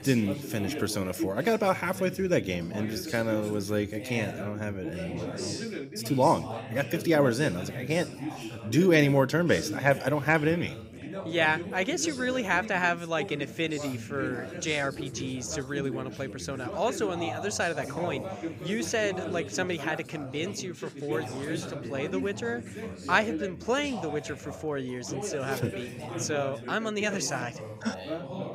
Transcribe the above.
didn't finish persona 4 i got about halfway through that game and just kind of was like i can't i don't have it anymore i don't it's too long i got 50 hours in i was like i can't do any more turn-based i have i don't have it in me yeah i guess you really have to have like an affinity for jrpgs to really want to play persona also on the other side of that coin you said like somebody had to convince you for four years to play the witcher i have been playing the witcher for four years and still haven't beaten it so i'm on the other side